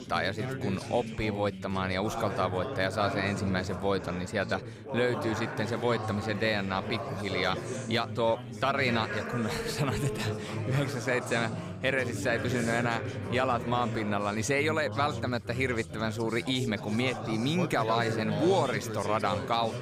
Ja sitten kun oppii voittamaan ja uskaltaa voittaa ja saa sen ensimmäisen voiton, niin sieltä löytyy sitten se voittamisen DNA pikkuhiljaa. Ja tuo tarina, ja kun sanoit, että 97 heresissä ei pysynyt enää jalat maanpinnalla, niin se ei ole välttämättä hirvittävän suuri ihme, kun miettii, minkälaisen vuoristoradan